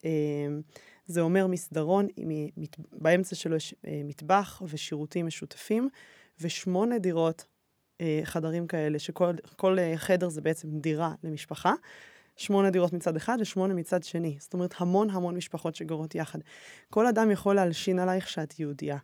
זה אומר מסדרון, באמצע שלו יש מטבח ושירותים משותפים, ושמונה דירות חדרים כאלה, שכל חדר זה בעצם דירה למשפחה. שמונה דירות מצד אחד ושמונה מצד שני. זאת אומרת, המון המון משפחות שגורות יחד. כל אדם יכול להלשין עלייך שאת יהודייה.